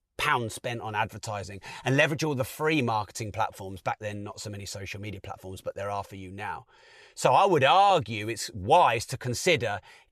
pounds spent on advertising and leverage all the free marketing platforms back then not so many social media platforms but there are for you now so i would argue it's wise to consider